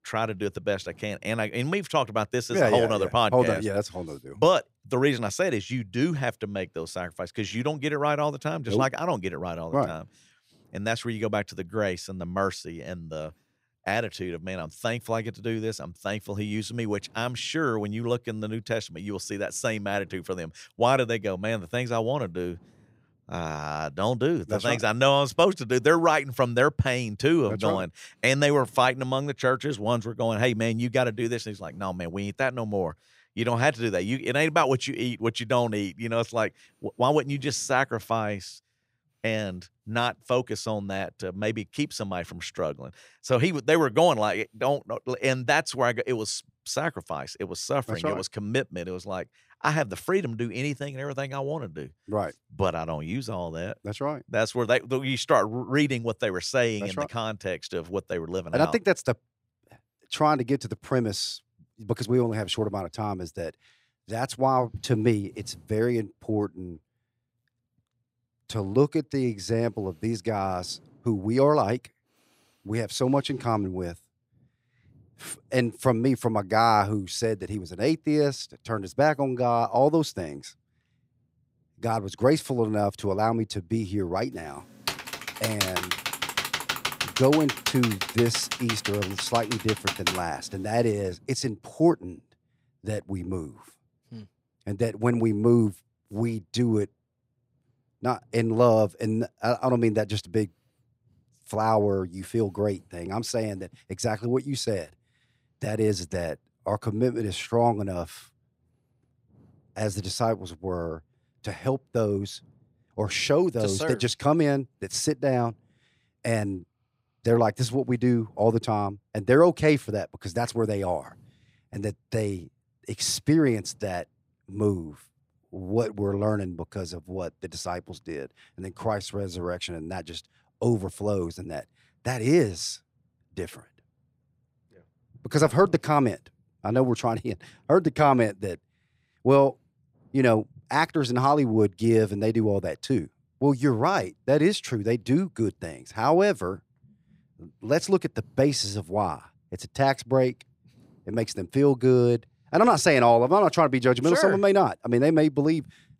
try to do it the best I can. And I and we've talked about this as yeah, a whole yeah, other yeah. podcast. Hold on. Yeah, that's a whole other deal. But the reason I say it is, you do have to make those sacrifices because you don't get it right all the time. Just nope. like I don't get it right all the right. time. And that's where you go back to the grace and the mercy and the. Attitude of man. I'm thankful I get to do this. I'm thankful He uses me. Which I'm sure when you look in the New Testament, you will see that same attitude for them. Why do they go, man? The things I want to do, I uh, don't do. The That's things right. I know I'm supposed to do. They're writing from their pain too of That's going, right. and they were fighting among the churches. Ones were going, hey man, you got to do this. And He's like, no man, we ain't that no more. You don't have to do that. You, it ain't about what you eat, what you don't eat. You know, it's like, why wouldn't you just sacrifice? And not focus on that to maybe keep somebody from struggling, so he they were going like don't and that's where I go, it was sacrifice, it was suffering, right. it was commitment. It was like, I have the freedom to do anything and everything I want to do, right, but I don't use all that that's right. that's where they, you start reading what they were saying that's in right. the context of what they were living. and out. I think that's the trying to get to the premise because we only have a short amount of time is that that's why to me, it's very important. To look at the example of these guys who we are like, we have so much in common with. And from me, from a guy who said that he was an atheist, turned his back on God, all those things. God was graceful enough to allow me to be here right now and go into this Easter slightly different than last. And that is, it's important that we move hmm. and that when we move, we do it. Not in love, and I don't mean that just a big flower, you feel great thing. I'm saying that exactly what you said that is that our commitment is strong enough, as the disciples were, to help those or show those that just come in, that sit down, and they're like, this is what we do all the time. And they're okay for that because that's where they are, and that they experience that move. What we're learning because of what the disciples did, and then Christ's resurrection, and that just overflows, and that that is different. Yeah. Because I've heard the comment, I know we're trying to hit. Hear, heard the comment that, well, you know, actors in Hollywood give, and they do all that too. Well, you're right, that is true. They do good things. However, let's look at the basis of why. It's a tax break. It makes them feel good. And I'm not saying all of them. I'm not trying to be judgmental. Sure. Some of them may not. I mean, they may believe.